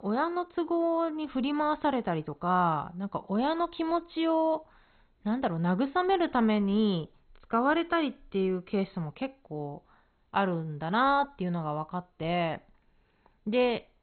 親の都合に振り回されたりとかなんか親の気持ちをなんだろう慰めるために使われたりっていうケースも結構あるんだなっていうのが分かって。で